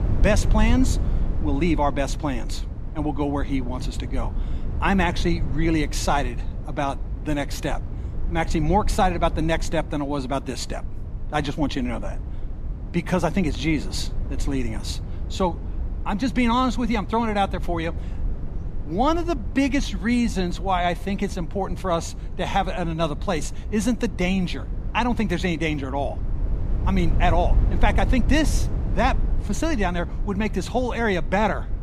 best plans, we'll leave our best plans and we'll go where he wants us to go. I'm actually really excited about the next step. I'm actually more excited about the next step than I was about this step. I just want you to know that because I think it's Jesus that's leading us. So I'm just being honest with you, I'm throwing it out there for you. One of the biggest reasons why I think it's important for us to have it at another place isn't the danger. I don't think there's any danger at all. I mean, at all. In fact, I think this, that facility down there would make this whole area better.